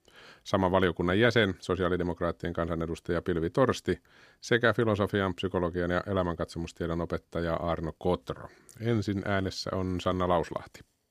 sama valiokunnan jäsen, sosiaalidemokraattien kansanedustaja Pilvi Torsti, sekä filosofian, psykologian ja elämänkatsomustiedon opettaja Arno Kotro. Ensin äänessä on Sanna Lauslahti.